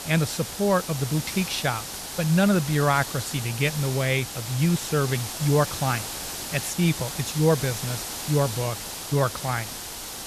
and the support of the boutique shops, but none of the bureaucracy to get in the way of you serving your clients. At Stiefel, it's your business, your book, your clients.